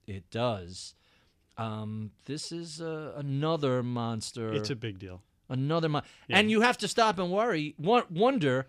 it does, um, this is uh, another monster. It's a big deal. Another, mon- yeah. and you have to stop and worry, wa- wonder,